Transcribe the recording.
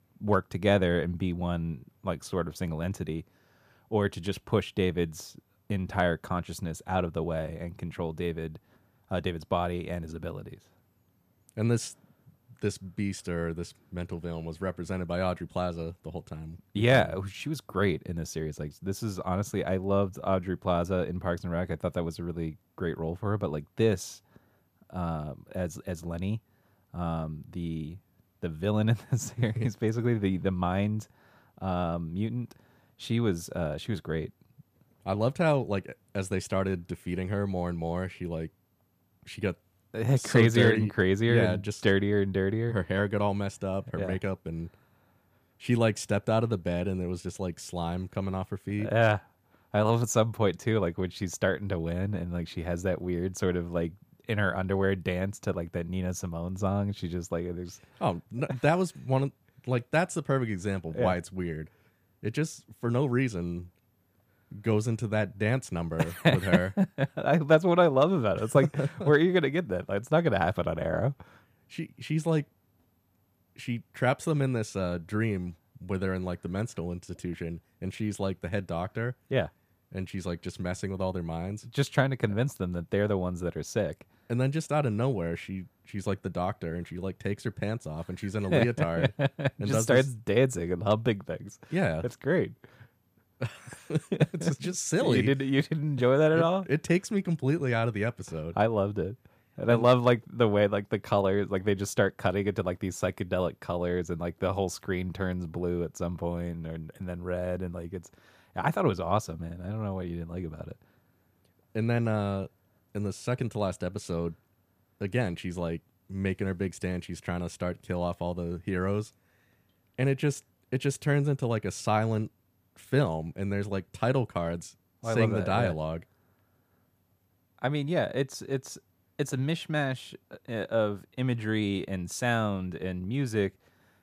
work together and be one like sort of single entity or to just push david's entire consciousness out of the way and control david uh, david's body and his abilities and this this beast or this mental villain was represented by Audrey Plaza the whole time. Yeah, she was great in this series. Like this is honestly, I loved Audrey Plaza in Parks and Rec. I thought that was a really great role for her. But like this, um, as as Lenny, um, the the villain in the series, basically the the mind um, mutant, she was uh, she was great. I loved how like as they started defeating her more and more, she like she got. It's crazier so and crazier yeah and just dirtier and dirtier her hair got all messed up her yeah. makeup and she like stepped out of the bed and there was just like slime coming off her feet yeah i love at some point too like when she's starting to win and like she has that weird sort of like in her underwear dance to like that nina simone song she just like there's oh no, that was one of like that's the perfect example of yeah. why it's weird it just for no reason Goes into that dance number with her. that's what I love about it. It's like where are you gonna get that? Like, it's not gonna happen on Arrow. She she's like she traps them in this uh dream where they're in like the mental institution and she's like the head doctor. Yeah. And she's like just messing with all their minds, just trying to convince them that they're the ones that are sick. And then just out of nowhere, she she's like the doctor and she like takes her pants off and she's in a leotard and just starts this. dancing and humping things. Yeah, that's great. it's just silly you didn't, you didn't enjoy that at all it, it takes me completely out of the episode i loved it and, and i love like the way like the colors like they just start cutting into like these psychedelic colors and like the whole screen turns blue at some point and, and then red and like it's i thought it was awesome man i don't know what you didn't like about it and then uh in the second to last episode again she's like making her big stand she's trying to start kill off all the heroes and it just it just turns into like a silent film and there's like title cards oh, saying that, the dialogue yeah. i mean yeah it's it's it's a mishmash of imagery and sound and music